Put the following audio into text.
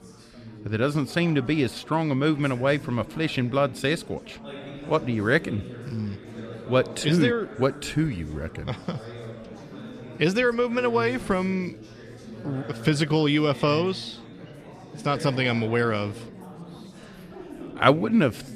but there doesn't seem to be as strong a movement away from a flesh and blood Sasquatch. What do you reckon? Mm. What to you reckon? Uh, is there a movement away from physical UFOs? It's not something I'm aware of. I wouldn't have